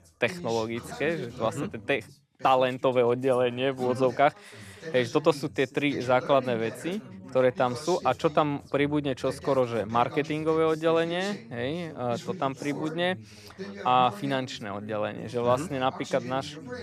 technologické, že to je vlastne uh-huh. ten te- talentové oddelenie v úvodzovkách. Uh-huh. Hej, toto sú tie tri základné veci, ktoré tam sú a čo tam pribudne, čo skoro, že marketingové oddelenie, hej, to tam pribudne a finančné oddelenie, že vlastne mm-hmm. napríklad náš,